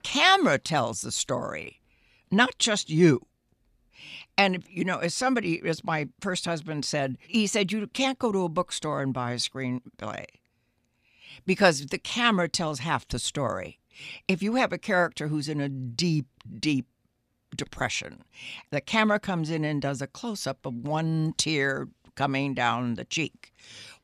camera tells the story, not just you. And, you know, as somebody, as my first husband said, he said, you can't go to a bookstore and buy a screenplay because the camera tells half the story. If you have a character who's in a deep, deep depression, the camera comes in and does a close up of one tear coming down the cheek.